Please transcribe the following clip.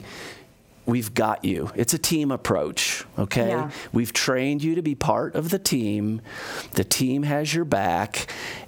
we've got you it's a team approach okay yeah. we've trained you to be part of the team the team has your back